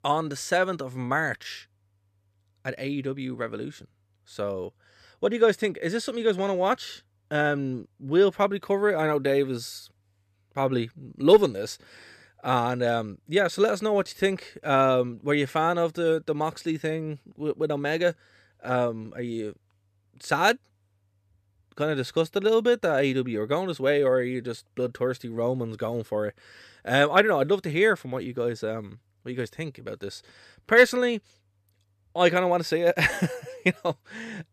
on the seventh of March at AEW Revolution. So, what do you guys think? Is this something you guys want to watch? Um, we'll probably cover it. I know Dave is probably loving this, and um, yeah, so let us know what you think. Um, were you a fan of the the Moxley thing with, with Omega? Um, are you sad? kinda of discussed a little bit that AEW are going this way or are you just bloodthirsty Romans going for it. Um I don't know. I'd love to hear from what you guys um what you guys think about this. Personally, I kinda wanna see it you know.